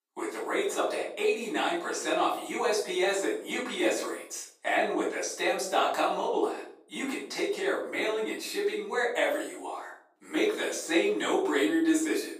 With rates up to 89% off USPS and UPS rates. And with the Stamps.com mobile app, you can take care of mailing and shipping wherever you are. Make the same no brainer decision